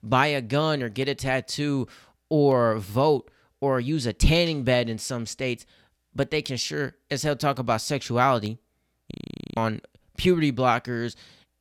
buy a gun or get a tattoo or vote or use a tanning bed in some states, but they can sure as hell talk about sexuality. on puberty blockers